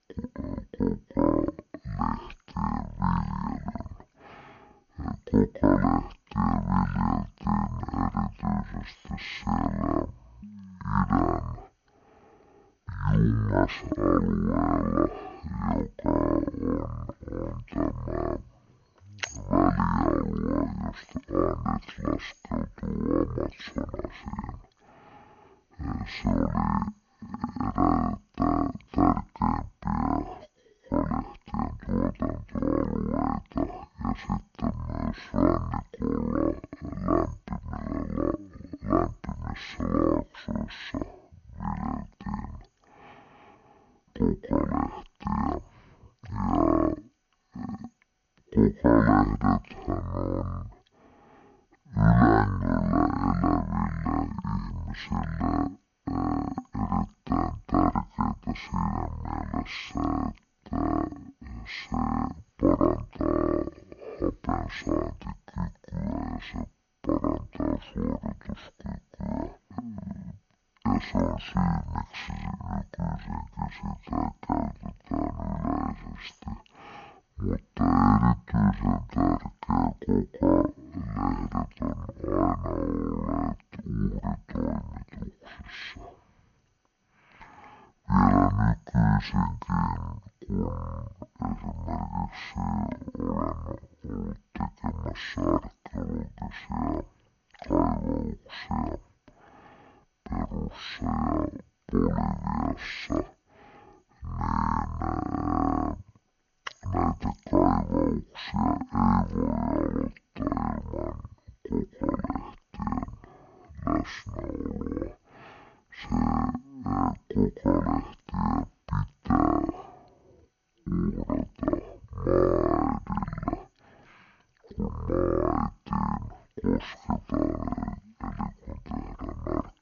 kokalehtien viljelyn. Kokalehtiä viljeltiin erityisesti siellä idän Jungas-alueella, joka on, on tämä välialue, josta Andet laskeutuu Amazonasiin. Se oli eräitä tärkeimpiä kokalehtien tuotantoalueita ja sitten myös rannikolla lämpimillä, lämpimissä laaksoissa viljeltiin kokalehtiä. Ja hän on ylängöllä eläville ihmisille erittäin tärkeää siinä mielessä, että se parantaa hapensaantikykyä ja se parantaa suorituskykyä. Ja se on syy, miksi nykyisinkin sitä käytetään yleisesti. Mutta erityisen tärkeä koko lehdet on aina olleet uhritoimituksessa. Vielä nykyisinkin, kun esimerkiksi olen ollut tekemässä arkeologisia kaivauksia Perussa ja Poliviassa, niin näitä kaivauksia ei voi aloittaa ilman kokalehtien läsnäoloa. Se kokalehtiä pitää uhrata maaedille kun maaetiin kosketaan eli kun tehdään